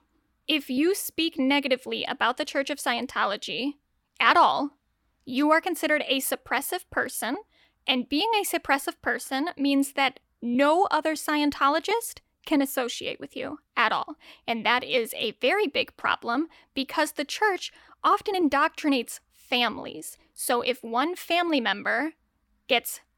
if you speak negatively about the Church of Scientology at all, you are considered a suppressive person. And being a suppressive person means that no other Scientologist can associate with you at all. And that is a very big problem because the church often indoctrinates families. So if one family member gets